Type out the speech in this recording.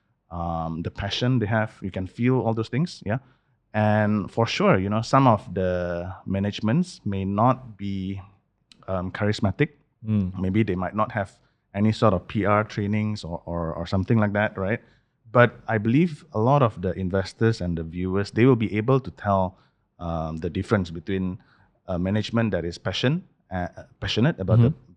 the passion they have—you can feel all those things, yeah. And for sure, you know, some of the managements may not be um, charismatic. Mm. Maybe they might not have any sort of PR trainings or, or, or something like that, right? But I believe a lot of the investors and the viewers they will be able to tell um, the difference between a management that is passion. Uh, passionate about mm-hmm. the